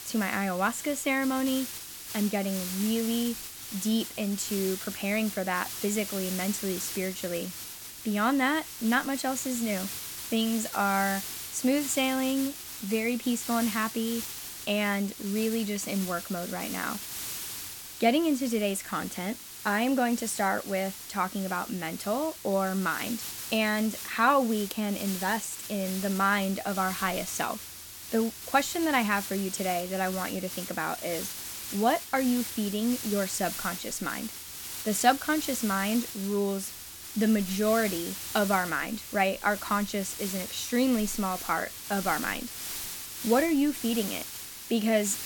to my ayahuasca ceremony. I'm getting really. Deep into preparing for that physically, mentally, spiritually. Beyond that, not much else is new. Things are smooth sailing, very peaceful and happy, and really just in work mode right now. Getting into today's content, I am going to start with talking about mental or mind and how we can invest in the mind of our highest self. The question that I have for you today that I want you to think about is what are you feeding your subconscious mind the subconscious mind rules the majority of our mind right our conscious is an extremely small part of our mind what are you feeding it because